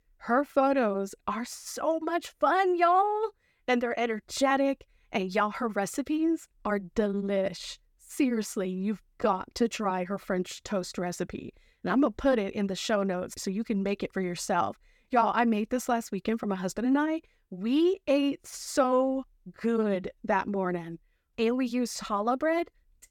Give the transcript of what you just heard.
her photos are so much fun y'all and they're energetic and y'all, her recipes are delish. Seriously, you've got to try her French toast recipe. And I'm going to put it in the show notes so you can make it for yourself. Y'all, I made this last weekend for my husband and I. We ate so good that morning. And we used challah bread.